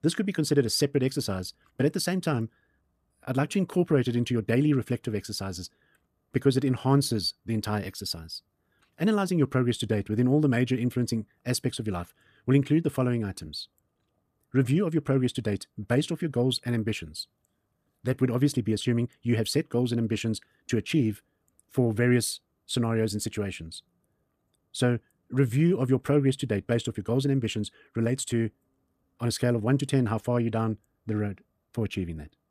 This could be considered a separate exercise, but at the same time, I'd like to incorporate it into your daily reflective exercises because it enhances the entire exercise. Analyzing your progress to date within all the major influencing aspects of your life will include the following items. Review of your progress to date based off your goals and ambitions. That would obviously be assuming you have set goals and ambitions to achieve for various scenarios and situations. So, review of your progress to date based off your goals and ambitions relates to. On a scale of one to ten, how far are you down the road for achieving that?